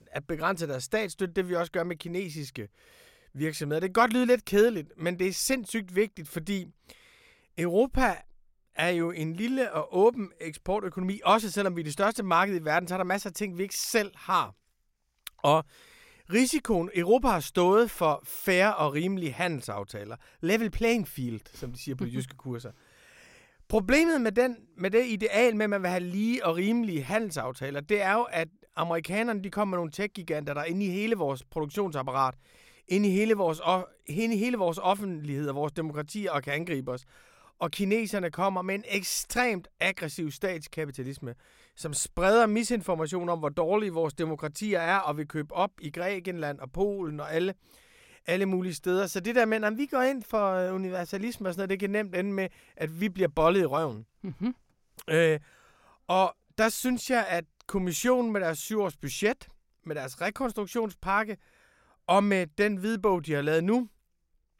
at begrænse deres statsstøtte, det vi også gør med kinesiske virksomheder. Det kan godt lyde lidt kedeligt, men det er sindssygt vigtigt, fordi Europa er jo en lille og åben eksportøkonomi. Også selvom vi er det største marked i verden, så er der masser af ting, vi ikke selv har. Og risikoen, Europa har stået for, færre og rimelige handelsaftaler. Level playing field, som de siger på de jyske kurser. Problemet med, den, med det ideal med, at man vil have lige og rimelige handelsaftaler, det er jo, at amerikanerne, de kommer med nogle tech-giganter, der er inde i hele vores produktionsapparat, inde i hele vores, i hele vores offentlighed og vores demokrati, og kan angribe os. Og kineserne kommer med en ekstremt aggressiv statskapitalisme, som spreder misinformation om, hvor dårlige vores demokratier er, og vil købe op i Grækenland og Polen og alle, alle mulige steder. Så det der med, at når vi går ind for universalisme og sådan noget, det kan nemt ende med, at vi bliver bollet i røven. Mm-hmm. Øh, og der synes jeg, at kommissionen med deres syvårs budget, med deres rekonstruktionspakke, og med den hvide bog, de har lavet nu,